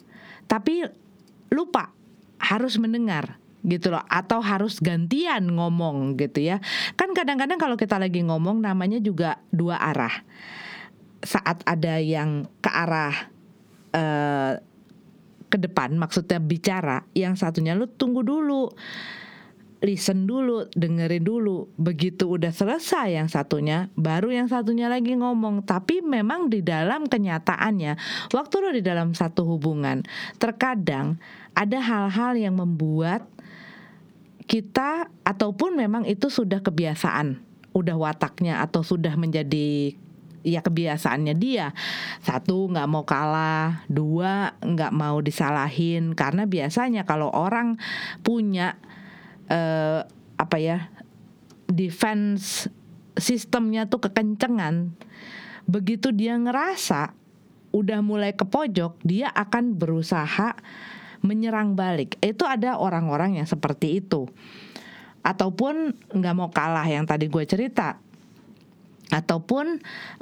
tapi lupa harus mendengar gitu loh, atau harus gantian ngomong gitu ya kan? Kadang-kadang, kalau kita lagi ngomong, namanya juga dua arah. Saat ada yang ke arah eh, ke depan, maksudnya bicara, yang satunya lu tunggu dulu. Listen dulu, dengerin dulu. Begitu udah selesai yang satunya, baru yang satunya lagi ngomong. Tapi memang di dalam kenyataannya, waktu lo di dalam satu hubungan, terkadang ada hal-hal yang membuat kita ataupun memang itu sudah kebiasaan, udah wataknya atau sudah menjadi ya kebiasaannya dia satu nggak mau kalah, dua nggak mau disalahin karena biasanya kalau orang punya apa ya Defense Sistemnya tuh kekencengan Begitu dia ngerasa Udah mulai ke pojok Dia akan berusaha Menyerang balik Itu ada orang-orang yang seperti itu Ataupun nggak mau kalah yang tadi gue cerita Ataupun